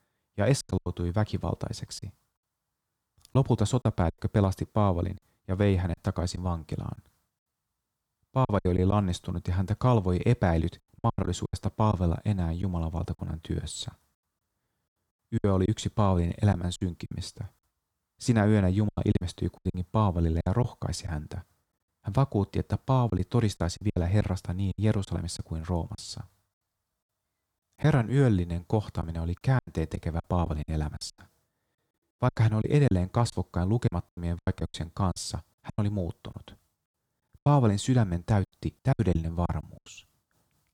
ja eskaloutui väkivaltaiseksi. Lopulta sotapäällikkö pelasti Paavalin ja vei hänet takaisin vankilaan. Paavali oli lannistunut ja häntä kalvoi epäilyt mahdollisuudesta paavella enää Jumalan valtakunnan työssä. Yö oli yksi Paavalin elämän synkimmistä. Sinä yönä Jumala ilmestyi kuitenkin Paavalille ja rohkaisi häntä hän vakuutti, että Paavali todistaisi vielä Herrasta niin Jerusalemissa kuin Roomassa. Herran yöllinen kohtaaminen oli käänteen tekevä Paavalin elämässä. Vaikka hän oli edelleen kasvokkain lukemattomien vaikeuksien kanssa, hän oli muuttunut. Paavalin sydämen täytti täydellinen varmuus.